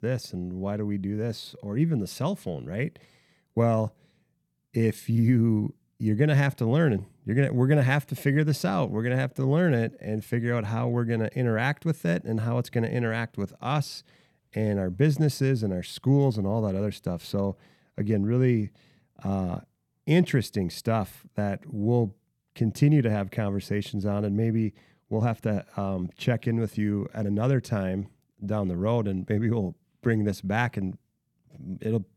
this and why do we do this? Or even the cell phone, right? Well, if you you're gonna have to learn. You're gonna, we're gonna have to figure this out. We're gonna have to learn it and figure out how we're gonna interact with it and how it's gonna interact with us and our businesses and our schools and all that other stuff. So again, really uh interesting stuff that we'll continue to have conversations on and maybe we'll have to um, check in with you at another time down the road and maybe we'll bring this back and it'll